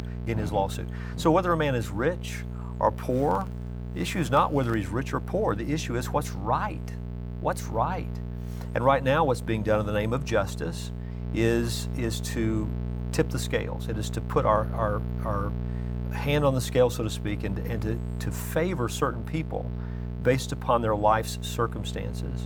his lawsuit. Mm-hmm. So, whether a man is rich or poor, the issue is not whether he's rich or poor, the issue is what's right. What's right? And right now, what's being done in the name of justice is, is to tip the scales. It is to put our, our, our hand on the scale, so to speak, and, and to, to favor certain people based upon their life's circumstances,